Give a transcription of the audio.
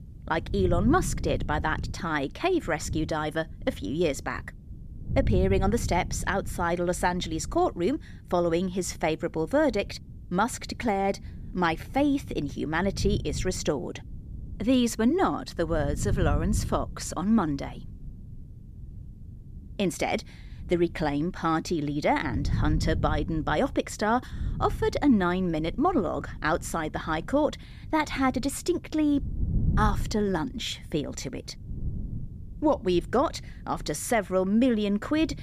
like Elon Musk did by that Thai cave rescue diver a few years back. Appearing on the steps outside a Los Angeles courtroom following his favourable verdict, Musk declared, My faith in humanity is restored. These were not the words of Lawrence Fox on Monday. Instead, the Reclaim Party leader and Hunter Biden biopic star offered a nine minute monologue outside the High Court that had a distinctly after lunch feel to it. What we've got, after several million quid,